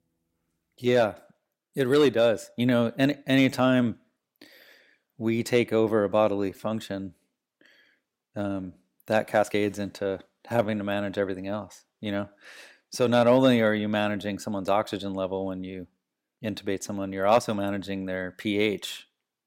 yeah it really does you know any anytime we take over a bodily function um, that cascades into having to manage everything else, you know. So, not only are you managing someone's oxygen level when you intubate someone, you're also managing their pH,